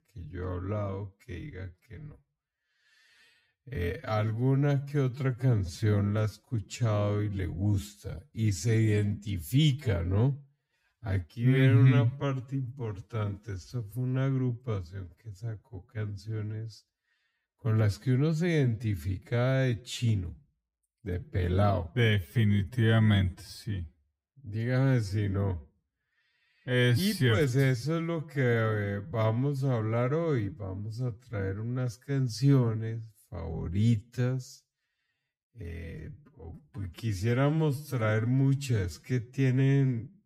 que yo he hablado que diga que no. Eh, alguna que otra canción la ha escuchado y le gusta y se identifica, ¿no? Aquí uh-huh. viene una parte importante. Esto fue una agrupación que sacó canciones con las que uno se identificaba de chino, de pelado. Definitivamente, sí. Dígame si no. Es y cierto. pues eso es lo que vamos a hablar hoy. Vamos a traer unas canciones favoritas. Eh, o, quisiéramos quisiera mostrar muchas. Es que tienen,